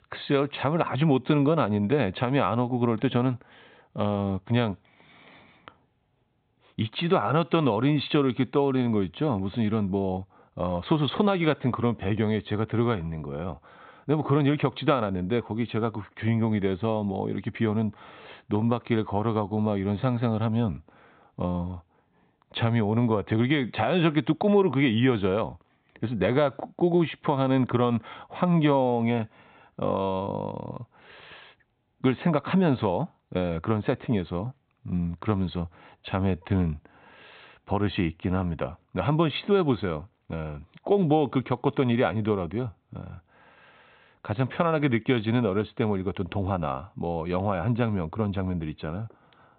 글쎄 잠을 아주 못 드는 건 아닌데 잠이 안 오고 그럴 때 저는. 어, 그냥, 잊지도 않았던 어린 시절을 이렇게 떠올리는 거 있죠? 무슨 이런 뭐, 어, 소수 소나기 같은 그런 배경에 제가 들어가 있는 거예요. 근데 뭐 그런 일을 겪지도 않았는데, 거기 제가 그 주인공이 돼서 뭐 이렇게 비 오는 논밭길을 걸어가고 막 이런 상상을 하면, 어, 잠이 오는 것 같아요. 그게 자연스럽게 또 꿈으로 그게 이어져요. 그래서 내가 꾸, 꾸고 싶어 하는 그런 환경에, 어, 그 생각하면서, 예, 그런 세팅에서 음, 그러면서 잠에 드는 버릇이 있긴 합니다. 한번 시도해 보세요. 예, 꼭뭐그 겪었던 일이 아니더라도요 예, 가장 편안하게 느껴지는 어렸을 때먹어던 뭐 동화나 뭐 영화의 한 장면 그런 장면들